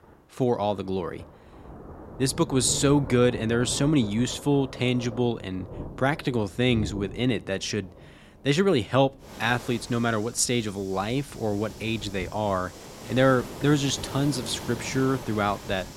For All the Glory. This book was so good and there are so many useful, tangible, and practical things within it that should they should really help athletes no matter what stage of life or what age they are. And there, there's just tons of scripture throughout that